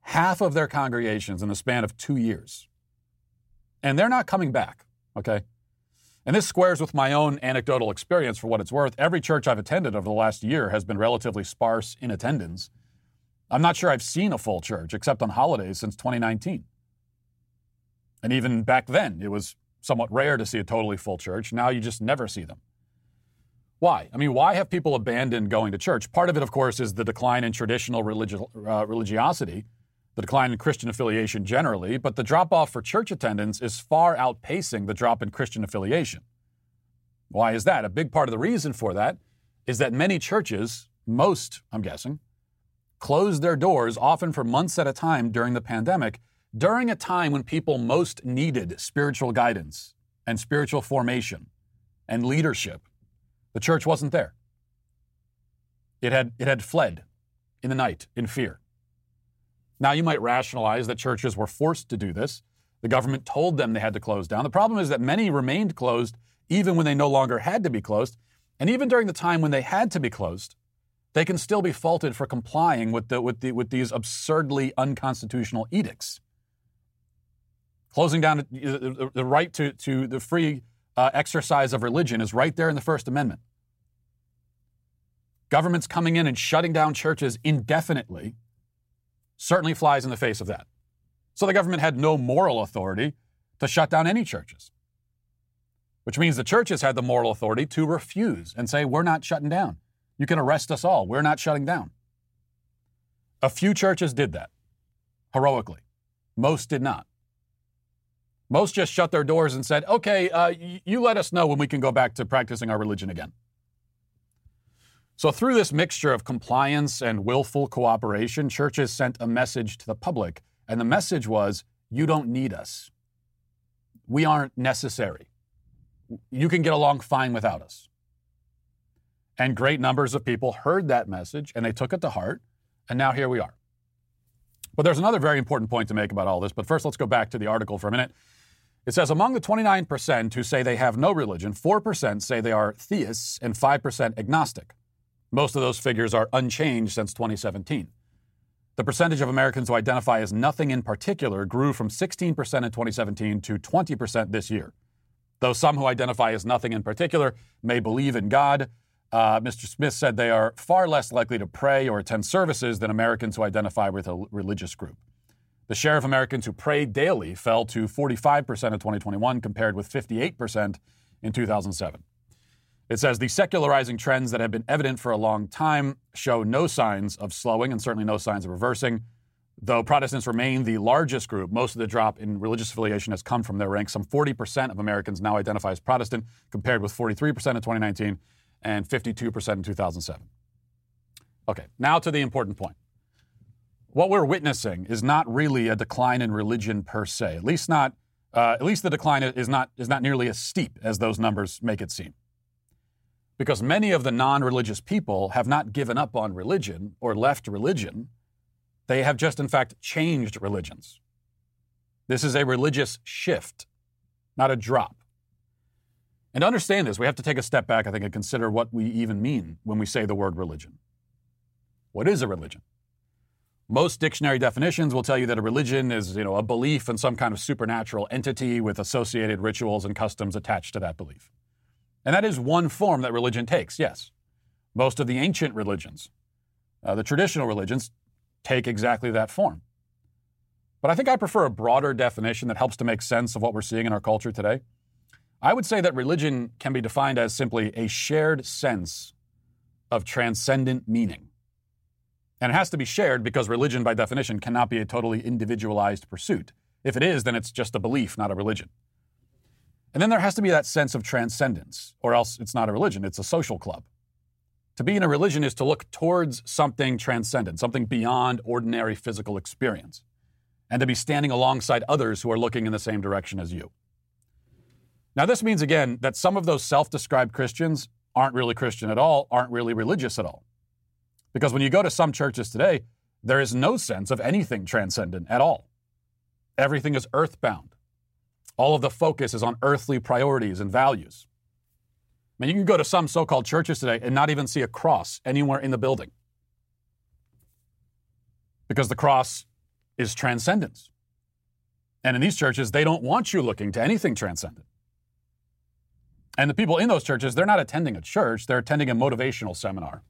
half of their congregations in the span of two years. And they're not coming back, okay? And this squares with my own anecdotal experience for what it's worth. Every church I've attended over the last year has been relatively sparse in attendance. I'm not sure I've seen a full church except on holidays since 2019. And even back then, it was somewhat rare to see a totally full church. Now you just never see them. Why? I mean, why have people abandoned going to church? Part of it, of course, is the decline in traditional religi- uh, religiosity, the decline in Christian affiliation generally, but the drop off for church attendance is far outpacing the drop in Christian affiliation. Why is that? A big part of the reason for that is that many churches, most, I'm guessing, Closed their doors often for months at a time during the pandemic, during a time when people most needed spiritual guidance and spiritual formation and leadership. The church wasn't there. It had, it had fled in the night in fear. Now, you might rationalize that churches were forced to do this. The government told them they had to close down. The problem is that many remained closed even when they no longer had to be closed. And even during the time when they had to be closed, they can still be faulted for complying with, the, with, the, with these absurdly unconstitutional edicts. Closing down the right to, to the free uh, exercise of religion is right there in the First Amendment. Governments coming in and shutting down churches indefinitely certainly flies in the face of that. So the government had no moral authority to shut down any churches, which means the churches had the moral authority to refuse and say, we're not shutting down. You can arrest us all. We're not shutting down. A few churches did that, heroically. Most did not. Most just shut their doors and said, okay, uh, you let us know when we can go back to practicing our religion again. So, through this mixture of compliance and willful cooperation, churches sent a message to the public. And the message was you don't need us, we aren't necessary. You can get along fine without us. And great numbers of people heard that message and they took it to heart. And now here we are. But there's another very important point to make about all this. But first, let's go back to the article for a minute. It says Among the 29% who say they have no religion, 4% say they are theists and 5% agnostic. Most of those figures are unchanged since 2017. The percentage of Americans who identify as nothing in particular grew from 16% in 2017 to 20% this year. Though some who identify as nothing in particular may believe in God. Uh, Mr. Smith said they are far less likely to pray or attend services than Americans who identify with a l- religious group. The share of Americans who pray daily fell to 45% of 2021, compared with 58% in 2007. It says the secularizing trends that have been evident for a long time show no signs of slowing and certainly no signs of reversing. Though Protestants remain the largest group, most of the drop in religious affiliation has come from their ranks. Some 40% of Americans now identify as Protestant, compared with 43% in 2019 and 52% in 2007 okay now to the important point what we're witnessing is not really a decline in religion per se at least not uh, at least the decline is not, is not nearly as steep as those numbers make it seem because many of the non-religious people have not given up on religion or left religion they have just in fact changed religions this is a religious shift not a drop and to understand this, we have to take a step back, I think, and consider what we even mean when we say the word religion. What is a religion? Most dictionary definitions will tell you that a religion is you know, a belief in some kind of supernatural entity with associated rituals and customs attached to that belief. And that is one form that religion takes, yes. Most of the ancient religions, uh, the traditional religions, take exactly that form. But I think I prefer a broader definition that helps to make sense of what we're seeing in our culture today. I would say that religion can be defined as simply a shared sense of transcendent meaning. And it has to be shared because religion, by definition, cannot be a totally individualized pursuit. If it is, then it's just a belief, not a religion. And then there has to be that sense of transcendence, or else it's not a religion, it's a social club. To be in a religion is to look towards something transcendent, something beyond ordinary physical experience, and to be standing alongside others who are looking in the same direction as you. Now, this means again that some of those self described Christians aren't really Christian at all, aren't really religious at all. Because when you go to some churches today, there is no sense of anything transcendent at all. Everything is earthbound, all of the focus is on earthly priorities and values. I mean, you can go to some so called churches today and not even see a cross anywhere in the building. Because the cross is transcendence. And in these churches, they don't want you looking to anything transcendent. And the people in those churches, they're not attending a church, they're attending a motivational seminar